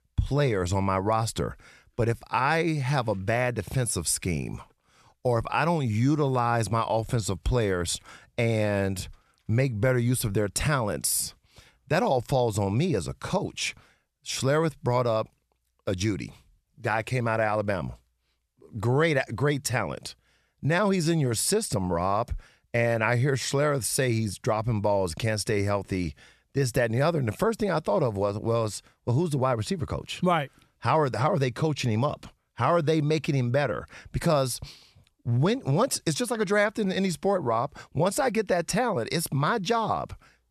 players on my roster but if I have a bad defensive scheme or if I don't utilize my offensive players and make better use of their talents, that all falls on me as a coach. Schlereth brought up a Judy guy came out of Alabama, great great talent. Now he's in your system, Rob. And I hear Schlereth say he's dropping balls, can't stay healthy, this, that, and the other. And the first thing I thought of was, was well, who's the wide receiver coach? Right? How are the, how are they coaching him up? How are they making him better? Because when once it's just like a draft in any sport, Rob. Once I get that talent, it's my job.